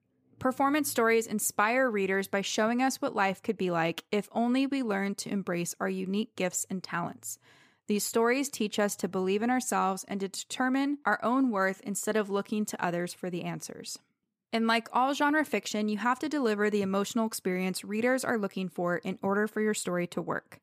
Performance stories inspire readers by showing us what life could be like if only we learned to embrace our unique gifts and talents. These stories teach us to believe in ourselves and to determine our own worth instead of looking to others for the answers. And like all genre fiction, you have to deliver the emotional experience readers are looking for in order for your story to work.